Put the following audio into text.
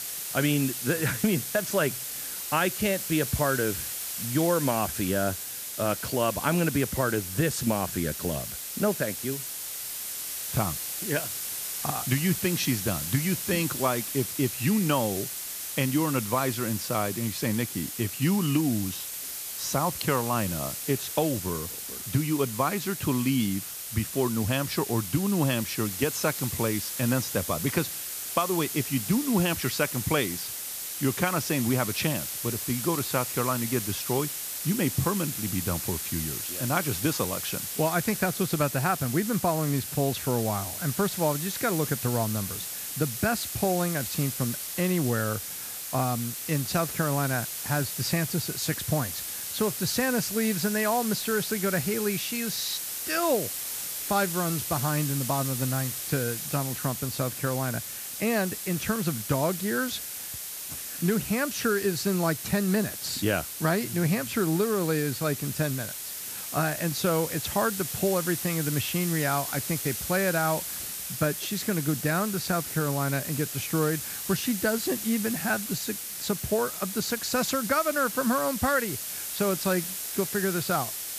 I mean, the, I mean that's like I can't be a part of your mafia. Uh, club I'm going to be a part of this mafia club no thank you tom yeah uh, do you think she's done do you think like if if you know and you're an advisor inside and you're saying Nicky, if you lose south carolina it's over. it's over do you advise her to leave before new hampshire or do new hampshire get second place and then step out because by the way if you do new hampshire second place you're kind of saying we have a chance but if you go to south carolina you get destroyed you may permanently be done for a few years yeah. and not just this election. Well, I think that's what's about to happen. We've been following these polls for a while. And first of all, you just got to look at the raw numbers. The best polling I've seen from anywhere um, in South Carolina has DeSantis at six points. So if DeSantis leaves and they all mysteriously go to Haley, she is still five runs behind in the bottom of the ninth to Donald Trump in South Carolina. And in terms of dog years, New Hampshire is in like 10 minutes. Yeah. Right? New Hampshire literally is like in 10 minutes. Uh, and so it's hard to pull everything of the machinery out. I think they play it out, but she's going to go down to South Carolina and get destroyed, where she doesn't even have the su- support of the successor governor from her own party. So it's like, go figure this out.